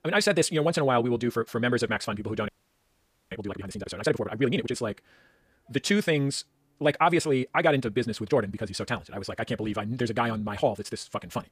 I mean, I've said this, you know, once in a while we will do for, for members of Max Fund, people who donate, we'll do like a behind the scenes episode. And I've said it before, but I really mean it, which is like the two things, like, obviously, I got into business with Jordan because he's so talented. I was like, I can't believe I, there's a guy on my hall that's this fucking funny.